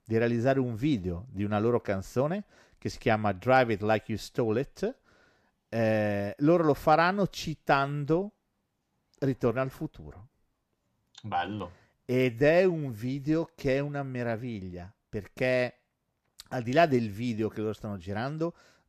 di realizzare un video di una loro canzone che si chiama Drive It Like You Stole It. Eh, loro lo faranno citando ritorno al futuro bello ed è un video che è una meraviglia perché al di là del video che loro stanno girando